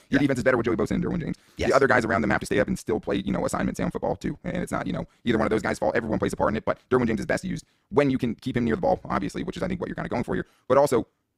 yeah. your defense is better with Joey Bosa and Derwin James. Yes. The other guys around them have to stay up and still play, you know, assignment sound football too. And it's not you know either one of those guys fault. Everyone plays a part in it, but Derwin James is best used. When you can keep him near the ball, obviously, which is, I think, what you're kind of going for here, but also